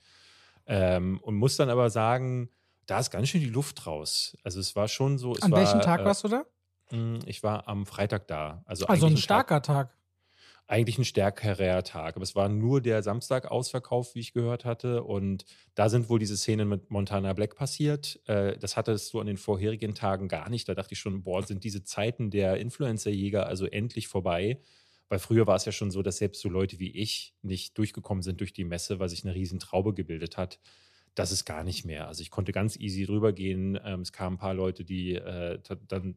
und muss dann aber sagen, da ist ganz schön die Luft raus. Also, es war schon so. Es An welchem Tag warst du da? Äh, ich war am Freitag da. Also, also so ein Tag. starker Tag. Eigentlich ein stärkerer Tag, aber es war nur der Samstag-Ausverkauf, wie ich gehört hatte und da sind wohl diese Szenen mit Montana Black passiert. Das hatte es so an den vorherigen Tagen gar nicht. Da dachte ich schon, boah, sind diese Zeiten der influencer also endlich vorbei? Weil früher war es ja schon so, dass selbst so Leute wie ich nicht durchgekommen sind durch die Messe, weil sich eine Riesentraube gebildet hat. Das ist gar nicht mehr. Also ich konnte ganz easy drüber gehen. Es kam ein paar Leute, die,